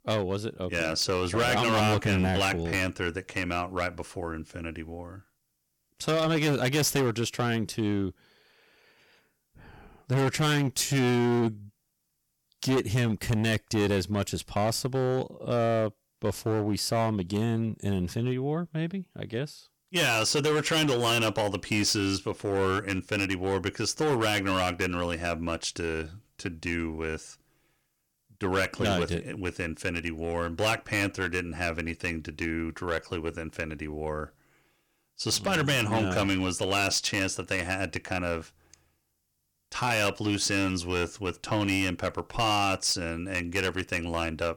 oh was it okay yeah so it was Ragnarok okay, I'm, I'm and an actual... Black Panther that came out right before infinity war so um, i guess i guess they were just trying to they were trying to get him connected as much as possible uh before we saw him again in infinity war maybe i guess yeah, so they were trying to line up all the pieces before Infinity War because Thor Ragnarok didn't really have much to, to do with directly no, with didn't. with Infinity War. And Black Panther didn't have anything to do directly with Infinity War. So Spider Man well, Homecoming no. was the last chance that they had to kind of tie up loose ends with, with Tony and Pepper Potts and, and get everything lined